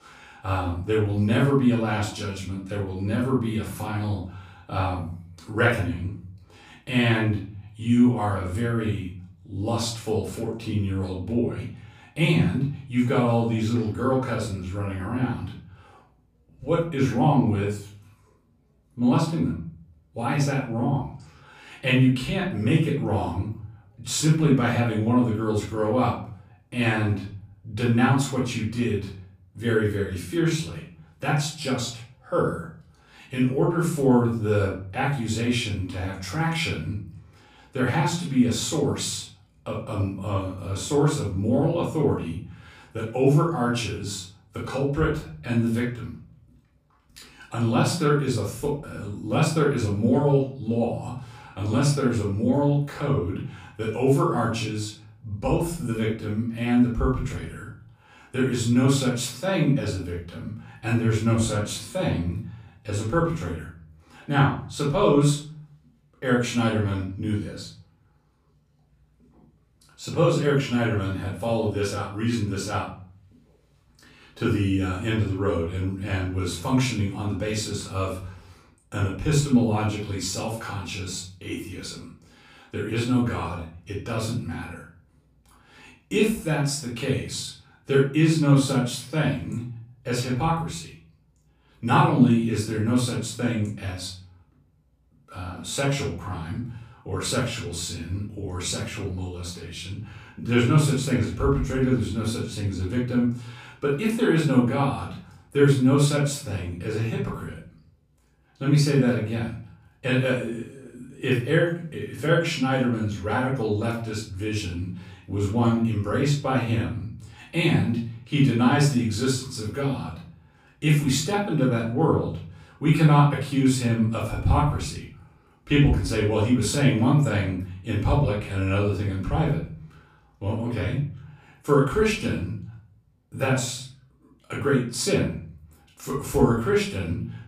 Um, there will never be a last judgment. There will never be a final um, reckoning. And you are a very lustful 14 year old boy, and you've got all these little girl cousins running around. What is wrong with molesting them? Why is that wrong? and you can't make it wrong simply by having one of the girls grow up and denounce what you did very very fiercely that's just her in order for the accusation to have traction there has to be a source of, um, uh, a source of moral authority that overarches the culprit and the victim unless there is a th- unless there is a moral law unless there's a moral code that overarches both the victim and the perpetrator there is no such thing as a victim and there's no such thing as a perpetrator now suppose eric schneiderman knew this suppose eric schneiderman had followed this out reasoned this out to the uh, end of the road and, and was functioning on the basis of an epistemologically self conscious atheism. There is no God, it doesn't matter. If that's the case, there is no such thing as hypocrisy. Not only is there no such thing as uh, sexual crime. Or sexual sin or sexual molestation. There's no such thing as a perpetrator. There's no such thing as a victim. But if there is no God, there's no such thing as a hypocrite. Let me say that again. If Eric, if Eric Schneiderman's radical leftist vision was one embraced by him and he denies the existence of God, if we step into that world, we cannot accuse him of hypocrisy. People can say, well, he was saying one thing in public and another thing in private. Well, okay. For a Christian, that's a great sin. For, for a Christian,